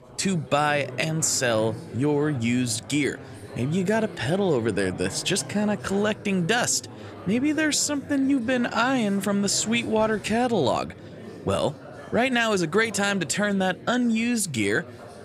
to buy and sell your used gear. Maybe you got a pedal over there that's just kind of collecting dust. Maybe there's something you've been eyeing from the Sweetwater catalog. Well, right now is a great time to turn that unused gear